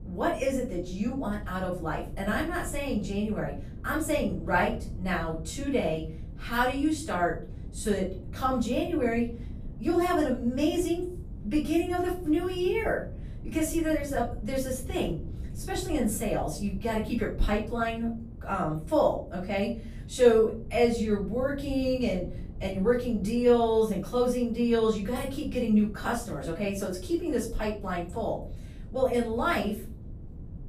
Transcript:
what is it that you want out of life? And I'm not saying January, I'm saying right now, today, how do you start so that come January, you'll have an amazing beginning of the new year because see there's a there's this thing especially in sales you got to keep your pipeline um full okay so as you're working and and you're working deals and closing deals you got to keep getting new customers okay so it's keeping this pipeline full well in life